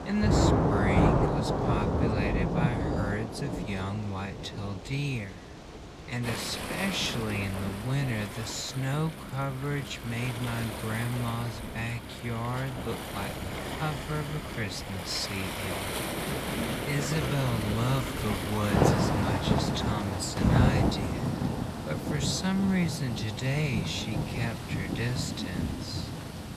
In the spring, it was populated by herds of young white deer, and especially in the winter, the snow coverage made my grandma’s backyard look like the cover of a Christmas CD. Isabel loved the woods as much as Thomas and I did, but for some reason today she kept her distance.